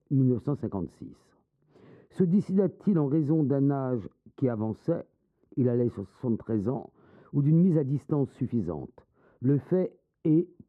1944-1956. Se décida-t-il en raison d'un âge qui avançait Il allait sur 73 ans Ou d'une mise à distance suffisante Le fait est